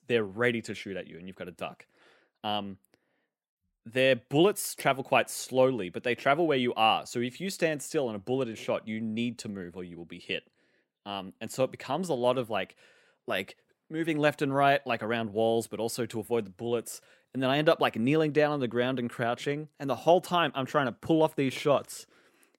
they're ready to shoot at you and you've got a duck um their bullets travel quite slowly but they travel where you are so if you stand still in a bulleted shot you need to move or you will be hit um and so it becomes a lot of like like moving left and right like around walls but also to avoid the bullets and then I end up like kneeling down on the ground and crouching and the whole time I'm trying to pull off these shots